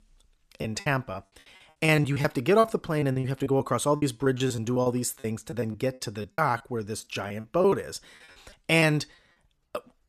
in Tampa. And you have to get off the plane, and then you have to go across all these bridges and do all these things to then get to the dock where this giant boat is and